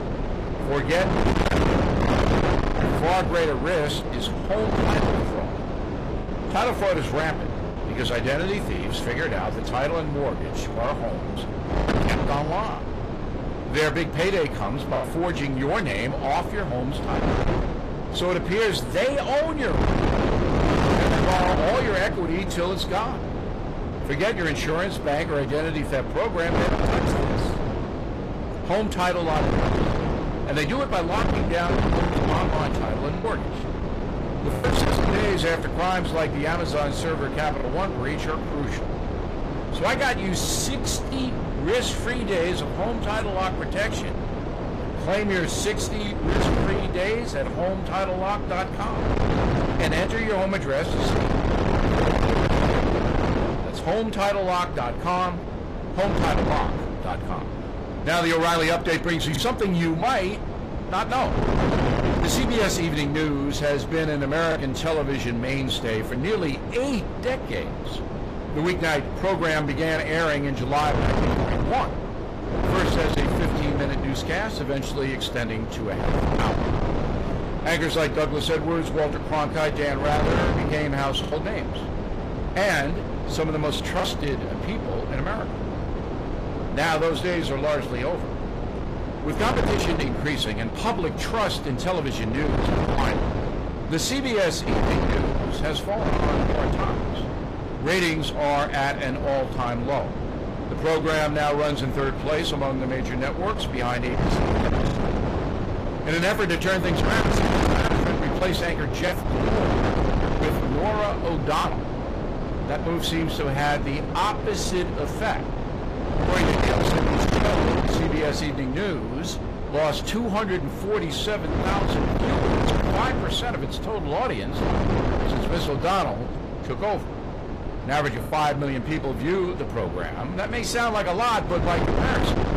Forget credit card theft. Your far greater risk is home title fraud. Title fraud is rampant because identity thieves figured out the title and mortgage to our homes are kept online. Their big payday comes by forging your name off your home's title. So it appears they own your home. Then they borrow all your equity till it's gone. Forget your insurance, bank, or identity theft program, they don't touch this. Home title lock does. And they do it by locking down your home's online title and mortgage. The first 60 days after crimes like the Amazon Server Capital One breach are crucial. So I got you 60 risk free days of home title lock protection. Claim your 60 risk free days at HometitleLock.com and enter your home address to see if you're already a victim. That's HometitleLock.com, HometitleLock.com. Now, the O'Reilly update brings you something you might not know. The CBS Evening News has been an American television mainstay for nearly eight decades. The weeknight program began airing in July of 1941, first as a 15 minute newscast, eventually extending to a half hour. Anchors like Douglas Edwards, Walter Cronkite, Dan Rather became household names and some of the most trusted people in America. Now, those days are largely over. With competition increasing and public trust in television news declining, the CBS Evening News has fallen on hard times. Ratings are at an all time low. The program now runs in third place among the major networks behind ABC and NBC. In an effort to turn things around, CBS management replaced anchor Jeff Glore with Nora O'Donnell. That move seems to have had the opposite effect. According to Nielsen, the show, CBS Evening News, lost 247,000 viewers, or 5% of its total audience, since Miss O'Donnell took over. An average of 5 million people view the program. That may sound like a lot, but by comparison,